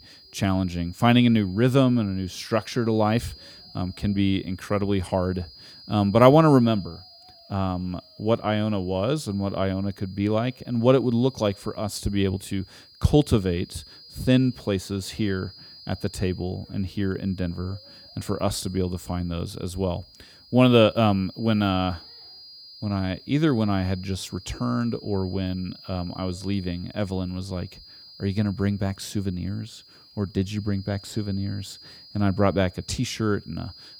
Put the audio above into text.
challenging. Finding a new rhythm and a new structure to life. Um, can be incredibly hard. Um, but I want to remember um, what Iona was and what Iona could be like, and what it would look like for us to be able to cultivate thin places here at the table and here in Denver, and for us to be able to find those as well. One of the um, when uh, when I either when I had just returned or when um, I was leaving, Evelyn was like, are you going to bring back souvenirs? Or did you bring back souvenirs? And I brought back a t shirt and a,